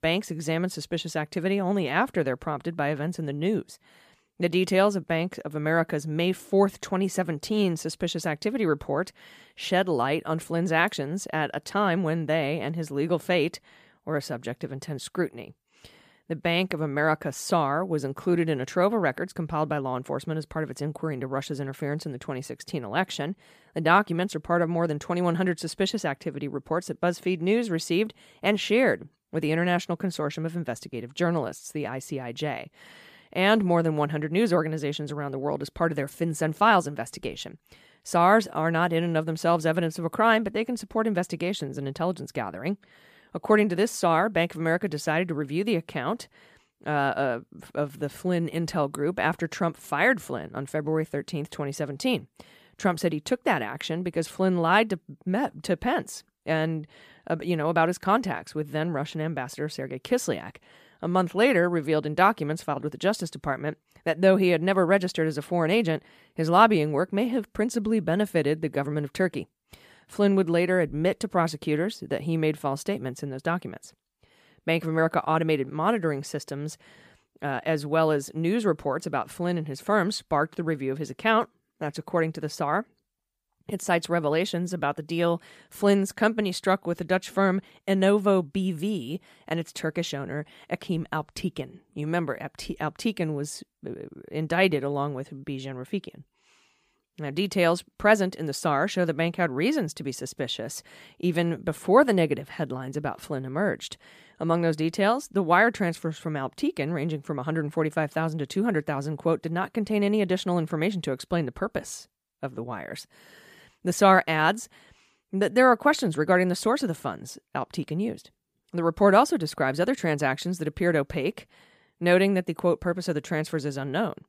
banks examine suspicious activity only after they're prompted by events in the news. The details of Bank of America's May 4, 2017 suspicious activity report shed light on Flynn's actions at a time when they and his legal fate or a subject of intense scrutiny the bank of america sar was included in a trove of records compiled by law enforcement as part of its inquiry into russia's interference in the 2016 election the documents are part of more than 2100 suspicious activity reports that buzzfeed news received and shared with the international consortium of investigative journalists the icij and more than 100 news organizations around the world as part of their fincen files investigation sars are not in and of themselves evidence of a crime but they can support investigations and intelligence gathering According to this SAR, Bank of America decided to review the account uh, of, of the Flynn intel group after Trump fired Flynn on February 13, 2017. Trump said he took that action because Flynn lied to, to Pence and, uh, you know, about his contacts with then Russian Ambassador Sergei Kislyak. A month later, revealed in documents filed with the Justice Department that though he had never registered as a foreign agent, his lobbying work may have principally benefited the government of Turkey. Flynn would later admit to prosecutors that he made false statements in those documents. Bank of America automated monitoring systems, uh, as well as news reports about Flynn and his firm, sparked the review of his account. That's according to the SAR. It cites revelations about the deal Flynn's company struck with the Dutch firm Enovo BV and its Turkish owner, Ekim Alptekin. You remember, Alptekin was indicted along with Bijan Rafikian. Now, details present in the sar show the bank had reasons to be suspicious, even before the negative headlines about flynn emerged. among those details, the wire transfers from alptekan ranging from 145000 to $200,000 quote, did not contain any additional information to explain the purpose of the wires. the sar adds that there are questions regarding the source of the funds alptekan used. the report also describes other transactions that appeared opaque, noting that the quote, purpose of the transfers is unknown.